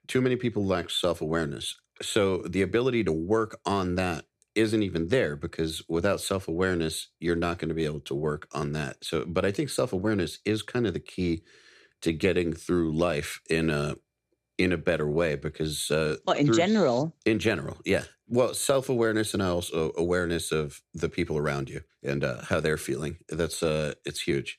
too many people lack self-awareness. So the ability to work on that isn't even there because without self-awareness, you're not going to be able to work on that. So but I think self-awareness is kind of the key to getting through life in a in a better way because uh, well in through, general, in general. yeah. well, self-awareness and also awareness of the people around you and uh, how they're feeling that's uh, it's huge